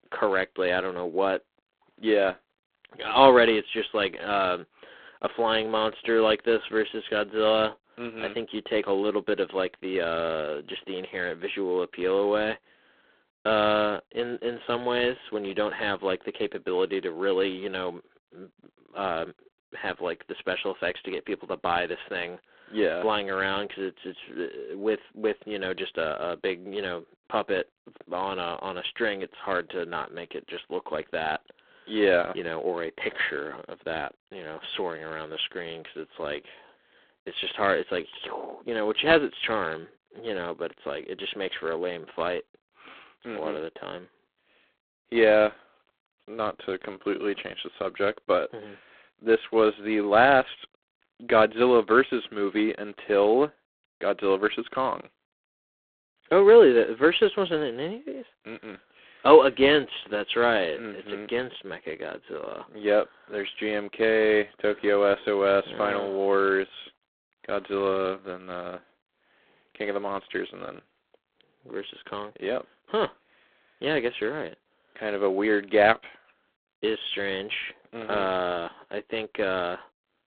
correctly i don't know what yeah already it's just like uh, a flying monster like this versus godzilla mm-hmm. i think you take a little bit of like the uh, just the inherent visual appeal away uh, in, in some ways when you don't have like the capability to really, you know, um, uh, have like the special effects to get people to buy this thing yeah. flying around. Cause it's, it's with, with, you know, just a, a big, you know, puppet on a, on a string, it's hard to not make it just look like that, yeah, you know, or a picture of that, you know, soaring around the screen. Cause it's like, it's just hard. It's like, you know, which has its charm, you know, but it's like, it just makes for a lame fight. Mm-hmm. A lot of the time. Yeah, not to completely change the subject, but mm-hmm. this was the last Godzilla versus movie until Godzilla versus Kong. Oh, really? The versus wasn't in any of these. Mm-mm. Oh, against. That's right. Mm-hmm. It's against Mechagodzilla. Yep. There's GMK, Tokyo SOS, oh. Final Wars, Godzilla, then uh King of the Monsters, and then. Versus Kong. Yeah. Huh. Yeah. I guess you're right. Kind of a weird gap. Is strange. Mm-hmm. Uh. I think.